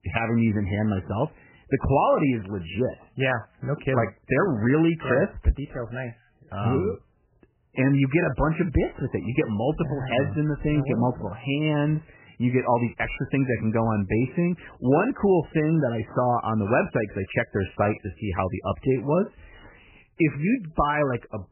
having these in hand myself, the quality is legit. Yeah. No kidding. Like they're really crisp. Yeah, the detail's nice. Um, and you get a bunch of bits with it. You get multiple Damn. heads in the things, now you get multiple this? hands, you get all these extra things that can go on basing. One cool thing that I saw on the website, because I checked their site to see how the update was, if you buy like a